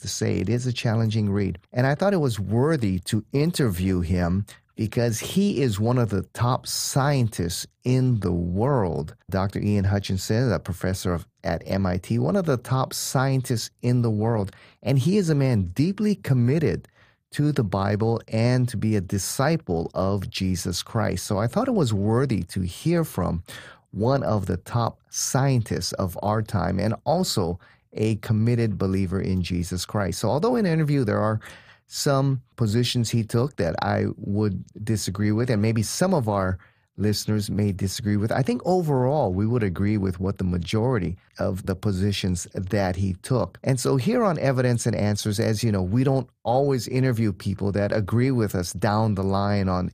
say. It is a challenging read, and I thought it was worthy to interview him because he is one of the top scientists in the world. Dr. Ian Hutchinson, a professor of, at MIT, one of the top scientists in the world, and he is a man deeply committed. To the Bible and to be a disciple of Jesus Christ. So I thought it was worthy to hear from one of the top scientists of our time and also a committed believer in Jesus Christ. So, although in an the interview, there are some positions he took that I would disagree with, and maybe some of our Listeners may disagree with. I think overall, we would agree with what the majority of the positions that he took. And so, here on Evidence and Answers, as you know, we don't always interview people that agree with us down the line on